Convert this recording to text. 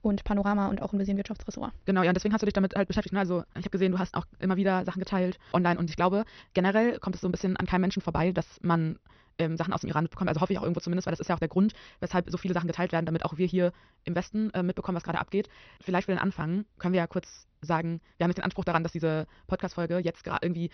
und Panorama und auch ein bisschen Wirtschaftsressort. Genau, ja. Und deswegen hast du dich damit halt beschäftigt. Ne? Also ich habe gesehen, du hast auch immer wieder Sachen geteilt online, und ich glaube Generell kommt es so ein bisschen an keinem Menschen vorbei, dass man ähm, Sachen aus dem Iran mitbekommt, also hoffe ich auch irgendwo zumindest, weil das ist ja auch der Grund, weshalb so viele Sachen geteilt werden, damit auch wir hier im Westen äh, mitbekommen, was gerade abgeht. Vielleicht für den Anfang können wir ja kurz sagen, wir haben nicht den Anspruch daran, dass diese Podcast-Folge jetzt gerade irgendwie